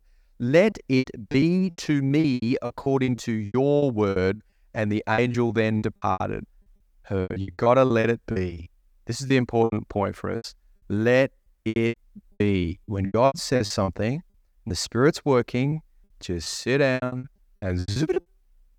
let it be to me according to your word and the angel then departed. you gotta let it be this is the important point for us let it be when god says something and the spirit's working just sit down and